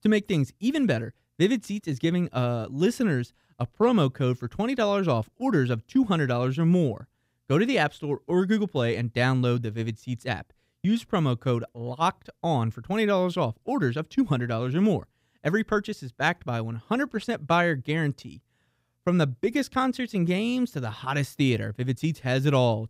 To make things even better, Vivid Seats is giving uh, listeners a promo code for $20 off orders of $200 or more. Go to the App Store or Google Play and download the Vivid Seats app. Use promo code LOCKED ON for $20 off orders of $200 or more. Every purchase is backed by a 100% buyer guarantee. From the biggest concerts and games to the hottest theater, Vivid Seats has it all.